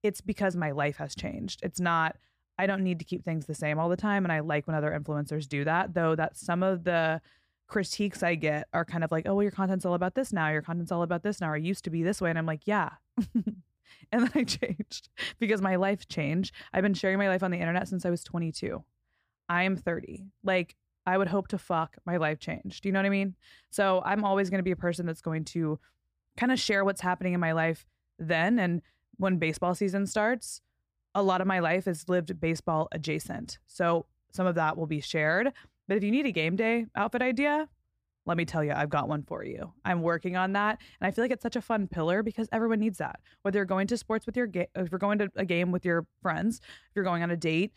it's because my life has changed. It's not, I don't need to keep things the same all the time. And I like when other influencers do that, though that some of the critiques I get are kind of like, oh, well, your content's all about this now. Your content's all about this now. I used to be this way. And I'm like, yeah. and then I changed because my life changed. I've been sharing my life on the internet since I was 22. I am 30. Like, I would hope to fuck my life changed. Do you know what I mean? So I'm always going to be a person that's going to Kind of share what's happening in my life then and when baseball season starts. A lot of my life is lived baseball adjacent. So some of that will be shared. But if you need a game day outfit idea, let me tell you, I've got one for you. I'm working on that. And I feel like it's such a fun pillar because everyone needs that. Whether you're going to sports with your, ga- if you're going to a game with your friends, if you're going on a date,